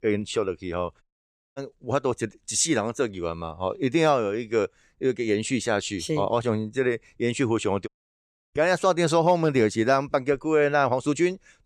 延续落去吼、喔人有法度一一世人做演员嘛，吼、喔、一定要有一个一个延续下去，吼、喔，我相信这里延续非常的重。刚、喔、刚刷电视后门的是咱北个古人的黄淑君，